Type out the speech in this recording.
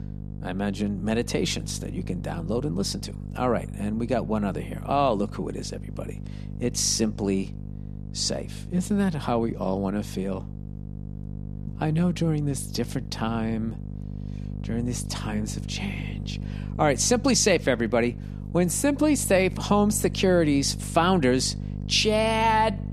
I imagine meditations that you can download and listen to. All right, and we got one other here. Oh, look who it is, everybody. It's simply safe. Isn't that how we all want to feel? I know during this different time, during these times of change. All right, simply safe, everybody. When Simply Safe Home Securities founders Chad